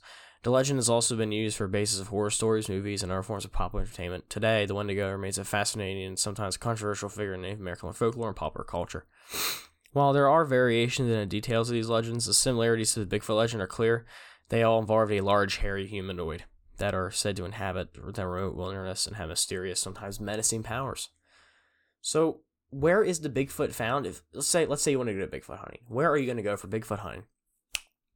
The legend has also been used for basis of horror stories, movies, and other forms of popular entertainment. Today, the Wendigo remains a fascinating and sometimes controversial figure in Native American folklore and popular culture. While there are variations in the details of these legends, the similarities to the Bigfoot legend are clear. They all involve a large hairy humanoid that are said to inhabit the remote wilderness and have mysterious, sometimes menacing powers. So where is the Bigfoot found if let's say let's say you want to go to Bigfoot hunting? Where are you going to go for Bigfoot hunting?